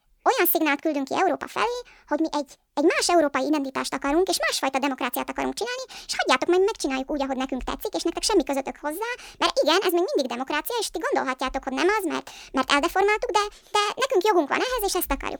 olyan szignált küldünk ki Európa felé, hogy mi egy egy más európai identitást akarunk, és másfajta demokráciát akarunk csinálni, és hagyjátok, majd megcsináljuk úgy, ahogy nekünk tetszik, és nektek semmi közöttök hozzá, mert igen, ez még mindig demokrácia, és ti gondolhatjátok, hogy nem az, mert, mert eldeformáltuk, de, de nekünk jogunk van ehhez, és ezt